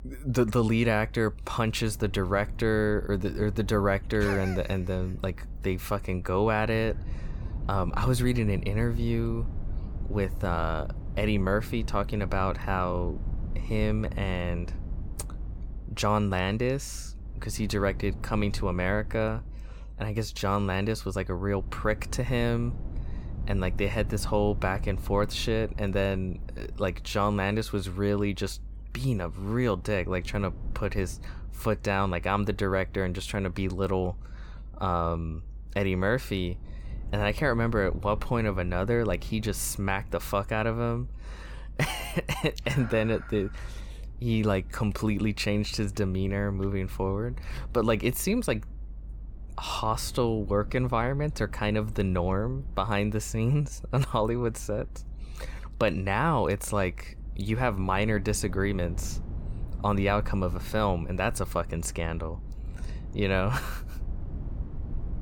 the the lead actor punches the director, or the or the director, and the, and then like they fucking go at it. Um, I was reading an interview with uh eddie murphy talking about how him and john landis because he directed coming to america and i guess john landis was like a real prick to him and like they had this whole back and forth shit and then like john landis was really just being a real dick like trying to put his foot down like i'm the director and just trying to be little um eddie murphy and I can't remember at what point of another, like he just smacked the fuck out of him, and then at the he like completely changed his demeanor moving forward. But like it seems like hostile work environments are kind of the norm behind the scenes on Hollywood sets. But now it's like you have minor disagreements on the outcome of a film, and that's a fucking scandal, you know.